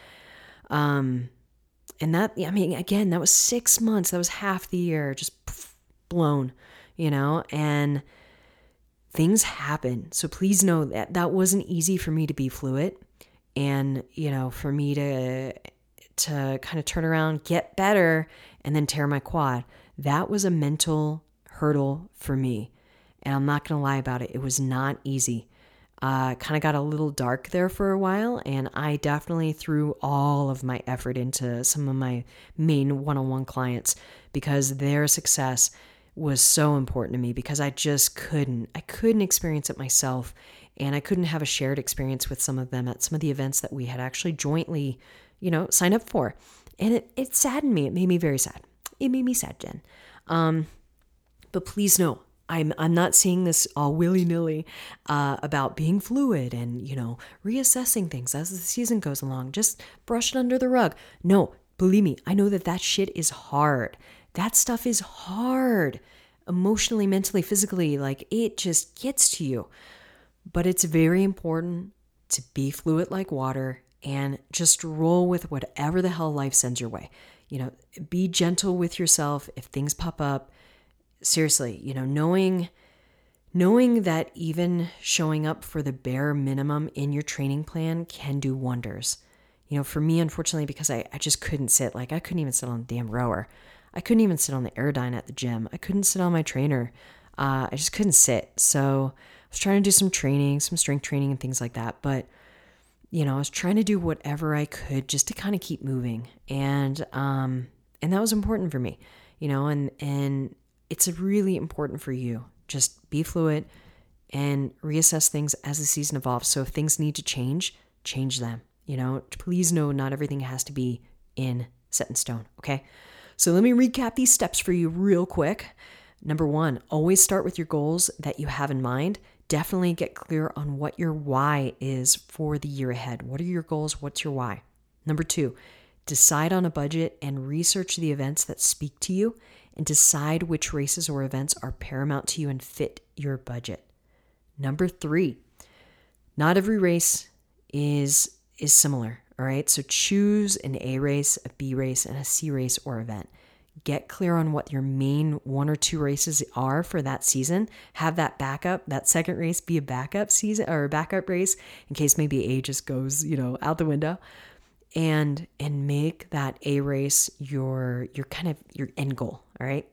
um and that i mean again that was 6 months that was half the year just blown you know, and things happen, so please know that that wasn't easy for me to be fluid, and you know for me to to kind of turn around, get better, and then tear my quad. That was a mental hurdle for me, and I'm not gonna lie about it. It was not easy. I uh, kind of got a little dark there for a while, and I definitely threw all of my effort into some of my main one on one clients because their success. Was so important to me because I just couldn't, I couldn't experience it myself, and I couldn't have a shared experience with some of them at some of the events that we had actually jointly, you know, signed up for, and it, it saddened me. It made me very sad. It made me sad, Jen. Um, but please know, I'm I'm not seeing this all willy nilly uh, about being fluid and you know reassessing things as the season goes along. Just brush it under the rug. No, believe me, I know that that shit is hard that stuff is hard emotionally mentally physically like it just gets to you but it's very important to be fluid like water and just roll with whatever the hell life sends your way you know be gentle with yourself if things pop up seriously you know knowing knowing that even showing up for the bare minimum in your training plan can do wonders you know for me unfortunately because i, I just couldn't sit like i couldn't even sit on the damn rower I couldn't even sit on the aerodyne at the gym. I couldn't sit on my trainer. Uh, I just couldn't sit. So I was trying to do some training, some strength training and things like that, but you know, I was trying to do whatever I could just to kind of keep moving. And um and that was important for me. You know, and and it's really important for you just be fluid and reassess things as the season evolves. So if things need to change, change them. You know, please know not everything has to be in set in stone, okay? So let me recap these steps for you real quick. Number 1, always start with your goals that you have in mind. Definitely get clear on what your why is for the year ahead. What are your goals? What's your why? Number 2, decide on a budget and research the events that speak to you and decide which races or events are paramount to you and fit your budget. Number 3, not every race is is similar all right so choose an a race a b race and a c race or event get clear on what your main one or two races are for that season have that backup that second race be a backup season or a backup race in case maybe a just goes you know out the window and and make that a race your your kind of your end goal all right